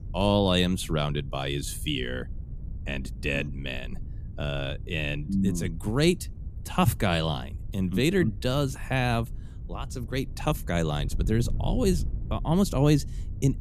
all i am surrounded by is fear and dead men uh, and mm. it's a great tough guy line invader mm-hmm. does have lots of great tough guy lines but there's always almost always an